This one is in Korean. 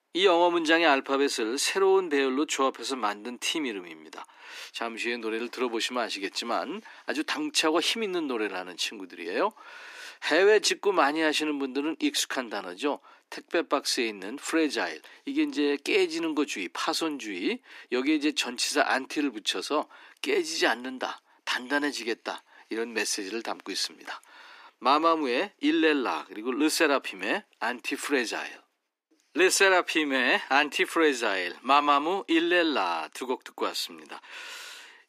영어 문장의 알파벳을 새로운 배열로 조합해서 만든 팀 이름입니다. 잠시의 노래를 들어보시면 아시겠지만 아주 당차고 힘있는 노래를 하는 친구들이에요. 해외 직구 많이 하시는 분들은 익숙한 단어죠. 택배 박스에 있는 fragile. 이게 이제 깨지는 거주의 파손 주의 여기에 이제 전치사 안티를 붙여서 깨지지 않는다. 단단해지겠다. 이런 메시지를 담고 있습니다. 마마무의 일렐라, 그리고 르세라핌의 안티프레자일. 르세라핌의 안티프레자일. 마마무 일렐라 두곡 듣고 왔습니다.